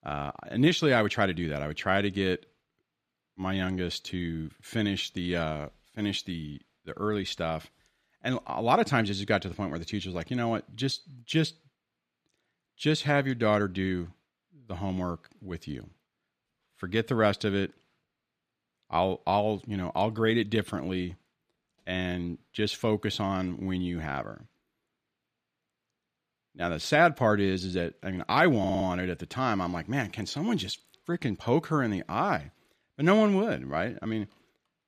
uh, initially I would try to do that. I would try to get my youngest to finish the uh, finish the the early stuff. And a lot of times, it just got to the point where the teacher was like, "You know what? Just just just have your daughter do the homework with you. Forget the rest of it. I'll, i you know, I'll grade it differently, and just focus on when you have her. Now, the sad part is, is that I mean, I wanted at the time. I'm like, man, can someone just freaking poke her in the eye? But no one would, right? I mean,